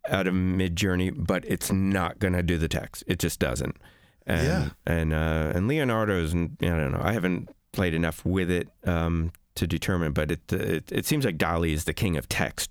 out of Midjourney, but it's not going to do the text. It just doesn't. And, yeah. And uh, and Leonardo's, I don't know. I haven't played enough with it um, to determine, but it it, it seems like Dolly is the king of